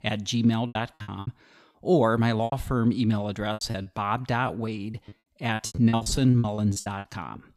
at gmail.com or my law firm email address at bob.wade at nelsonmullins.com